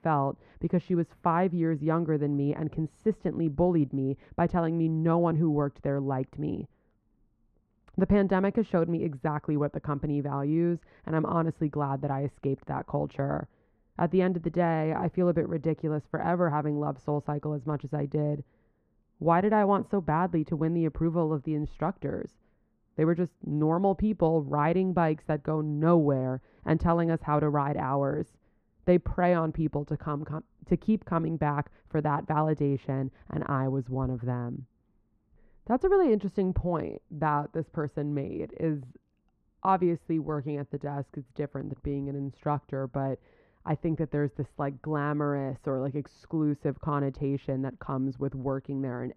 felt because she was five years younger than me and consistently bullied me by telling me no one who worked there liked me the pandemic has showed me exactly what the company values and i'm honestly glad that i escaped that culture at the end of the day i feel a bit ridiculous for ever having loved soul cycle as much as i did why did i want so badly to win the approval of the instructors they were just normal people riding bikes that go nowhere and telling us how to ride ours. They prey on people to come com- to keep coming back for that validation and I was one of them. That's a really interesting point that this person made is obviously working at the desk is different than being an instructor but I think that there's this like glamorous or like exclusive connotation that comes with working there in